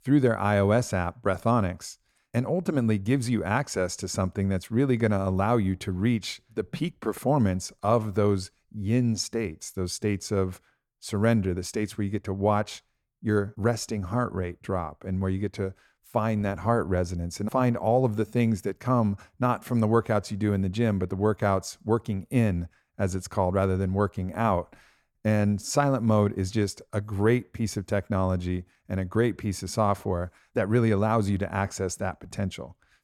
through their iOS app, Breathonics. And ultimately, gives you access to something that's really gonna allow you to reach the peak performance of those yin states, those states of surrender, the states where you get to watch your resting heart rate drop and where you get to find that heart resonance and find all of the things that come not from the workouts you do in the gym, but the workouts working in, as it's called, rather than working out and silent mode is just a great piece of technology and a great piece of software that really allows you to access that potential